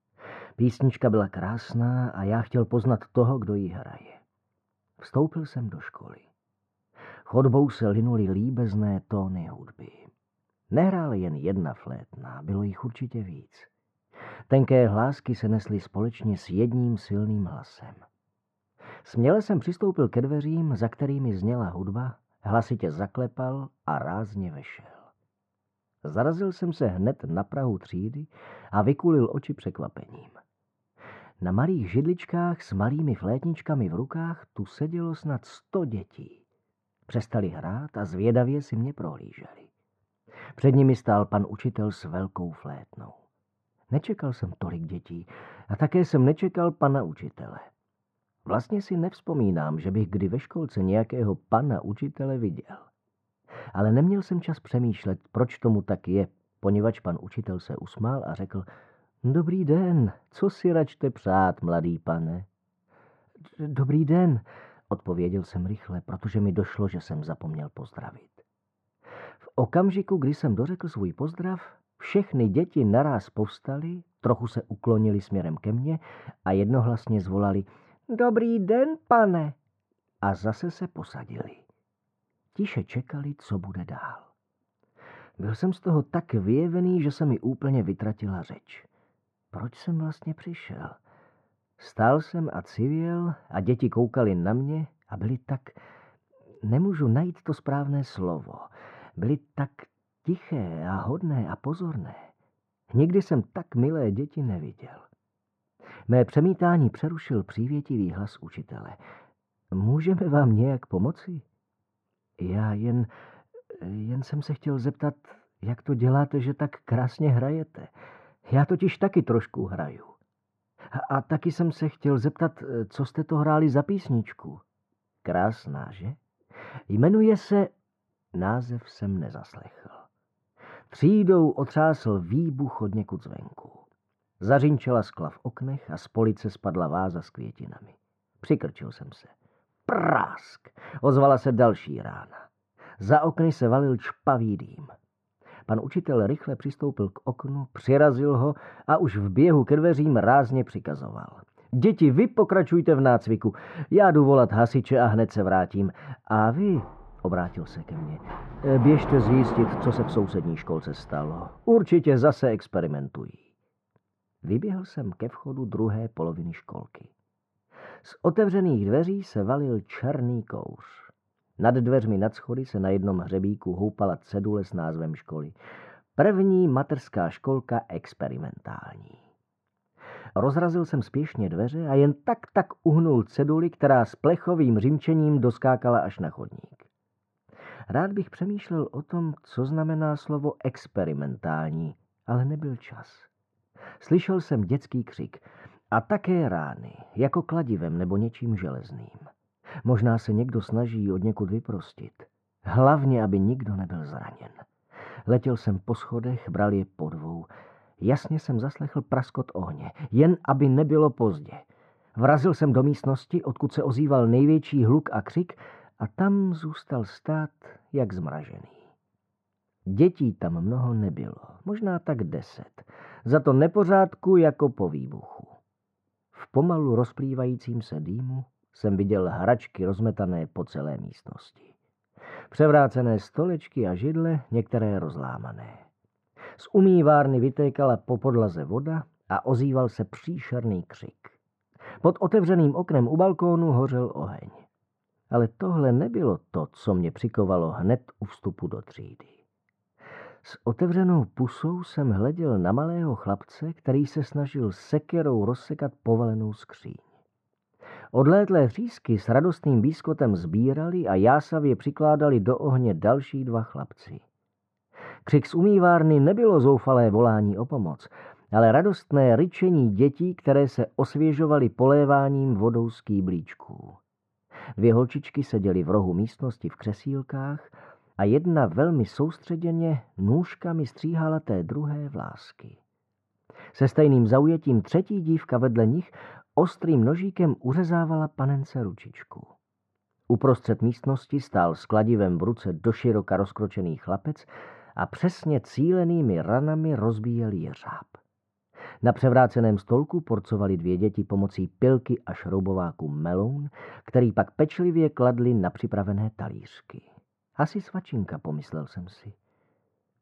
Písnička byla krásná a já chtěl poznat toho, kdo ji hraje. Vstoupil jsem do školy. Chodbou se linuli líbezné tóny hudby. Nehrál jen jedna flétna, bylo jich určitě víc. Tenké hlásky se nesly společně s jedním silným hlasem. Směle jsem přistoupil ke dveřím, za kterými zněla hudba, hlasitě zaklepal a rázně vešel. Zarazil jsem se hned na prahu třídy a vykulil oči překvapením. Na malých židličkách s malými flétničkami v rukách tu sedělo snad sto dětí. Přestali hrát a zvědavě si mě prohlíželi. Před nimi stál pan učitel s velkou flétnou. Nečekal jsem tolik dětí a také jsem nečekal pana učitele. Vlastně si nevzpomínám, že bych kdy ve školce nějakého pana učitele viděl. Ale neměl jsem čas přemýšlet, proč tomu tak je, poněvadž pan učitel se usmál a řekl: Dobrý den, co si račte přát, mladý pane? Dobrý den, odpověděl jsem rychle, protože mi došlo, že jsem zapomněl pozdravit. V okamžiku, kdy jsem dořekl svůj pozdrav, všechny děti naraz povstali, trochu se uklonili směrem ke mně a jednohlasně zvolali. Dobrý den, pane, a zase se posadili. Tiše čekali, co bude dál. Byl jsem z toho tak vyjevený, že se mi úplně vytratila řeč. Proč jsem vlastně přišel? Stál jsem a civěl, a děti koukali na mě a byly tak nemůžu najít to správné slovo, byli tak. Tiché a hodné a pozorné. Nikdy jsem tak milé děti neviděl. Mé přemítání přerušil přívětivý hlas učitele. Můžeme vám nějak pomoci? Já jen... jen jsem se chtěl zeptat, jak to děláte, že tak krásně hrajete. Já totiž taky trošku hraju. A, a taky jsem se chtěl zeptat, co jste to hráli za písničku. Krásná, že? Jmenuje se... Název jsem nezaslechl. Třídou otřásl výbuch od někud zvenku. Zařinčela skla v oknech a z police spadla váza s květinami. Přikrčil jsem se. Prásk! Ozvala se další rána. Za okny se valil čpavý dým. Pan učitel rychle přistoupil k oknu, přirazil ho a už v běhu ke dveřím rázně přikazoval. Děti, vy pokračujte v nácviku. Já důvolat hasiče a hned se vrátím. A vy, obrátil se ke mně, běžte zjistit, co se v sousední školce stalo. Určitě zase experimentují. Vyběhl jsem ke vchodu druhé poloviny školky. Z otevřených dveří se valil černý kouř. Nad dveřmi nad schody se na jednom hřebíku houpala cedule s názvem školy. První materská školka experimentální. Rozrazil jsem spěšně dveře a jen tak tak uhnul ceduli, která s plechovým řimčením doskákala až na chodník. Rád bych přemýšlel o tom, co znamená slovo experimentální, ale nebyl čas. Slyšel jsem dětský křik a také rány, jako kladivem nebo něčím železným. Možná se někdo snaží od někud vyprostit. Hlavně, aby nikdo nebyl zraněn. Letěl jsem po schodech, bral je po dvou. Jasně jsem zaslechl praskot ohně, jen aby nebylo pozdě. Vrazil jsem do místnosti, odkud se ozýval největší hluk a křik, a tam zůstal stát, jak zmražený. Dětí tam mnoho nebylo, možná tak deset. Za to nepořádku jako po výbuchu. V pomalu rozplývajícím se dýmu jsem viděl hračky rozmetané po celé místnosti. Převrácené stolečky a židle, některé rozlámané. Z umývárny vytékala po podlaze voda a ozýval se příšerný křik. Pod otevřeným oknem u balkónu hořel oheň. Ale tohle nebylo to, co mě přikovalo hned u vstupu do třídy. S otevřenou pusou jsem hleděl na malého chlapce, který se snažil sekerou rozsekat povalenou skříň. Odlétlé řízky s radostným výskotem zbírali a jásavě přikládali do ohně další dva chlapci. Křik z umývárny nebylo zoufalé volání o pomoc, ale radostné ryčení dětí, které se osvěžovaly poléváním vodou z kýblíčků. Dvě holčičky seděly v rohu místnosti v křesílkách a jedna velmi soustředěně nůžkami stříhala té druhé vlásky. Se stejným zaujetím třetí dívka vedle nich ostrým nožíkem uřezávala panence ručičku. Uprostřed místnosti stál skladivem v ruce doširoka rozkročený chlapec a přesně cílenými ranami rozbíjel jeřáb. Na převráceném stolku porcovali dvě děti pomocí pilky a šroubováku meloun, který pak pečlivě kladli na připravené talířky. Asi svačinka, pomyslel jsem si.